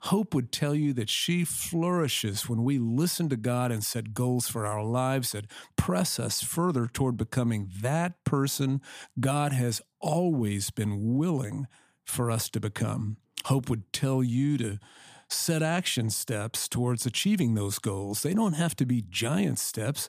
Hope would tell you that she flourishes when we listen to God and set goals for our lives that press us further toward becoming that person God has always been willing for us to become. Hope would tell you to set action steps towards achieving those goals. They don't have to be giant steps.